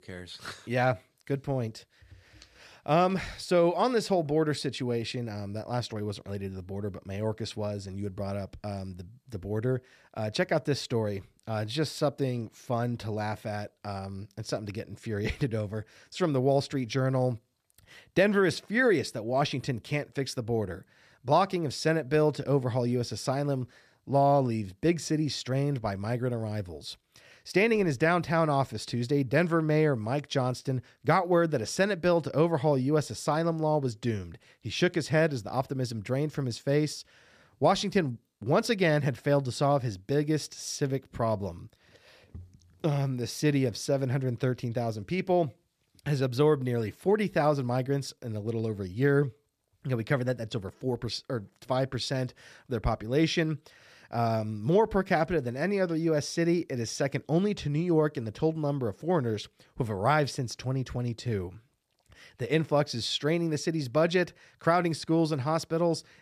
cares? yeah, good point. Um, so on this whole border situation, um, that last story wasn't related to the border, but Mayorkas was, and you had brought up um, the, the border. Uh, check out this story; it's uh, just something fun to laugh at um, and something to get infuriated over. It's from the Wall Street Journal. Denver is furious that Washington can't fix the border. Blocking of Senate bill to overhaul U.S. asylum law leaves big cities strained by migrant arrivals standing in his downtown office tuesday denver mayor mike johnston got word that a senate bill to overhaul u s asylum law was doomed he shook his head as the optimism drained from his face washington once again had failed to solve his biggest civic problem. Um, the city of 713000 people has absorbed nearly 40000 migrants in a little over a year and we covered that that's over 4 or 5 percent of their population. Um, more per capita than any other U.S. city. It is second only to New York in the total number of foreigners who have arrived since 2022. The influx is straining the city's budget, crowding schools and hospitals